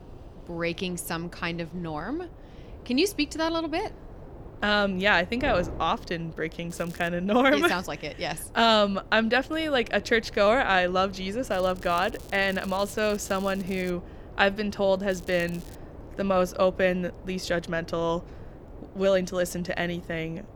breaking some kind of norm. Can you speak to that a little bit? Um, yeah, I think I was often breaking some kind of norm. It sounds like it. Yes. Um, I'm definitely like a church goer. I love Jesus. I love God. And I'm also someone who I've been told has been the most open, least judgmental, willing to listen to anything,